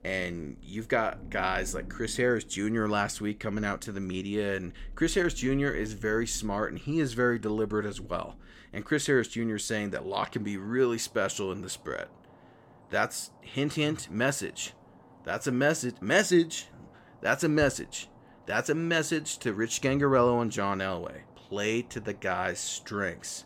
And you've got guys like Chris Harris Jr. last week coming out to the media, and Chris Harris Jr. is very smart and he is very deliberate as well. And Chris Harris Jr. is saying that Locke can be really special in the spread. That's hint, hint message. That's a messi- message message. That's a message. That's a message to Rich Gangarello and John Elway. Play to the guy's strengths.